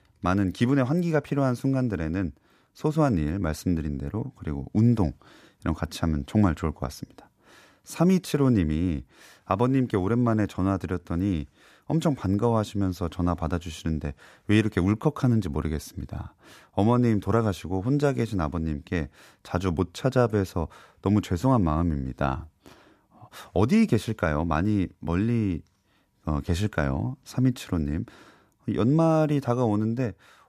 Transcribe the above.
많은 기분의 환기가 필요한 순간들에는 소소한 일, 말씀드린 대로, 그리고 운동, 이런 거 같이 하면 정말 좋을 것 같습니다. 327호 님이 아버님께 오랜만에 전화 드렸더니 엄청 반가워 하시면서 전화 받아주시는데 왜 이렇게 울컥 하는지 모르겠습니다. 어머님 돌아가시고 혼자 계신 아버님께 자주 못 찾아뵈서 너무 죄송한 마음입니다. 어디 계실까요? 많이 멀리 어, 계실까요? 327호 님. 연말이 다가오는데